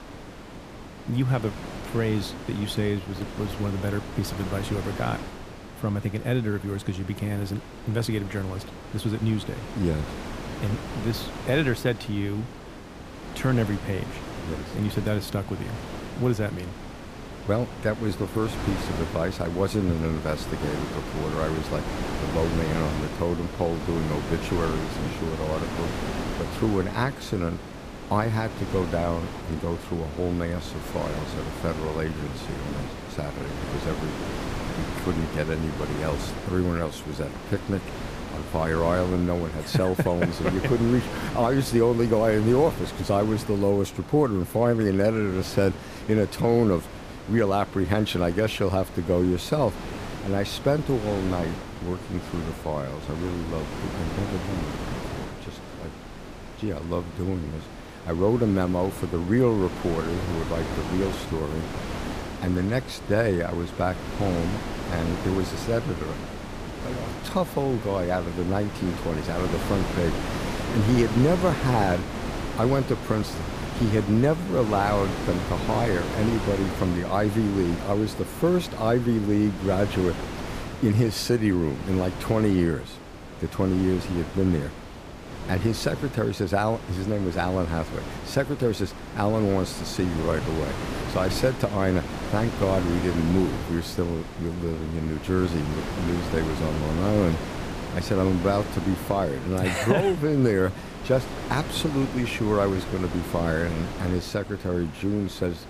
You have a phrase that you say was, was one of the better pieces of advice you ever got from I think an editor of yours because you began as an investigative journalist. This was at Newsday. Yes. And this editor said to you turn every page. Yes. And you said that is stuck with you. What does that mean? Well, that was the first piece of advice I wasn't an investigative reporter. I was like the low man on the totem pole doing obituaries and short articles, but through an accident, I had to go down and go through a whole mass of files at a federal agency on a Saturday because every we couldn't get anybody else. Everyone else was at a picnic on Fire Island. No one had cell phones and right. you couldn't reach. I was the only guy in the office because I was the lowest reporter and Finally, an editor said in a tone of Real apprehension. I guess you'll have to go yourself. And I spent all night working through the files. I really loved do- I'd never done that before. Just like, gee, I love doing this. I wrote a memo for the real reporters who would write the real story. And the next day I was back home and there was this editor, a tough old guy out of the nineteen twenties, out of the front page, and he had never had I went to Princeton. He had never allowed them to hire anybody from the Ivy League. I was the first Ivy League graduate in his city room in like twenty years. The twenty years he had been there, and his secretary says Alan, his name was Alan Hathaway. Secretary says Alan wants to see you right away. So I said to Ina, "Thank God we didn't move. We we're still we we're living in New Jersey. Newsday was on Long Island." I said, "I'm about to be fired," and I drove in there just absolutely sure i was going to be fired and, and his secretary june says